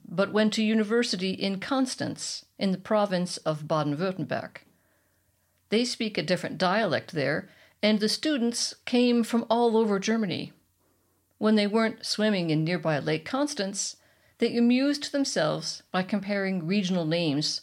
but went to university in constance in the province of baden wurttemberg they speak a different dialect there and the students came from all over germany when they weren't swimming in nearby lake constance. They amused themselves by comparing regional names